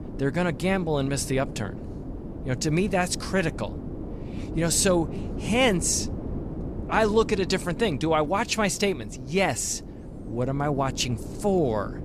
they're gonna gamble and miss the upturn. You know, to me, that's critical. You know, so, hence, I look at a different thing. Do I watch my statements? Yes. What am I watching for?